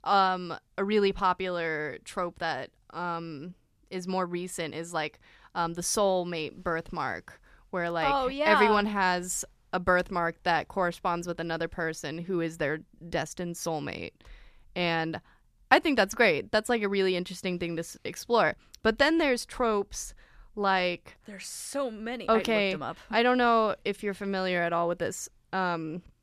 um, a really popular trope that um, is more recent is like um, the soulmate birthmark, where like oh, yeah. everyone has a birthmark that corresponds with another person who is their destined soulmate. And I think that's great. That's like a really interesting thing to s- explore. But then there's tropes like. There's so many. Okay. I, them up. I don't know if you're familiar at all with this. Um,